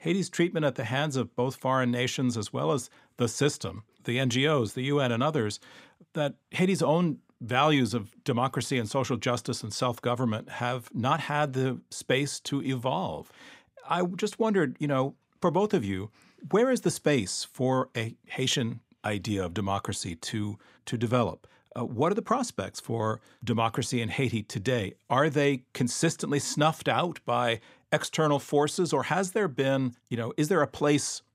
Haiti's treatment at the hands of both foreign nations as well as the system, the NGOs, the UN, and others, that Haiti's own values of democracy and social justice and self-government have not had the space to evolve. i just wondered, you know, for both of you, where is the space for a haitian idea of democracy to, to develop? Uh, what are the prospects for democracy in haiti today? are they consistently snuffed out by external forces? or has there been, you know, is there a place,